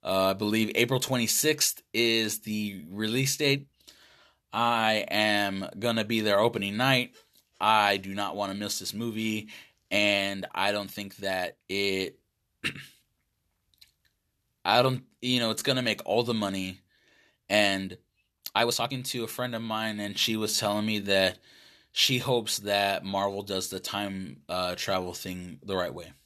Uh, I believe April 26th is the release date. I am going to be there opening night. I do not want to miss this movie. And I don't think that. It, I don't, you know, it's gonna make all the money, and I was talking to a friend of mine, and she was telling me that she hopes that Marvel does the time uh, travel thing the right way,